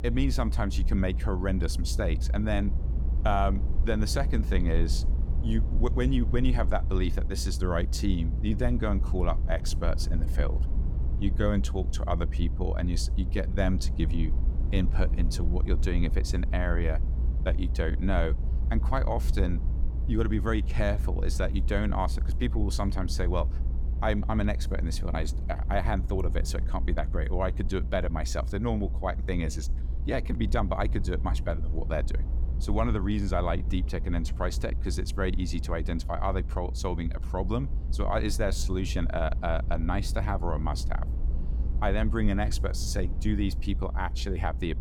it means sometimes you can make horrendous mistakes and then um, then the second thing is you w- when you when you have that belief that this is the right team you then go and call up experts in the field you go and talk to other people and you, you get them to give you input into what you're doing if it's an area that you don't know and quite often you've got to be very careful is that you don't ask it because people will sometimes say well, I'm, I'm an expert in this field. And I just, I hadn't thought of it, so it can't be that great. Or I could do it better myself. The normal, quiet thing is is yeah, it can be done, but I could do it much better than what they're doing. So one of the reasons I like deep tech and enterprise tech because it's very easy to identify are they solving a problem. So is their solution a, a, a nice to have or a must have? I then bring in experts to say, do these people actually have the